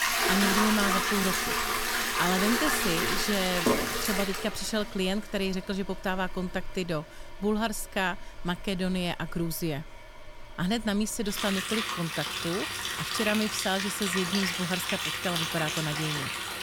a někdo je má za půl roku. Ale vemte si, že třeba teďka přišel klient, který řekl, že poptává kontakty do Bulharska, Makedonie a Gruzie a hned na místě dostal několik kontaktů a včera mi psal, že se s jedním z Bulharska potkal a vypadá to nadějně.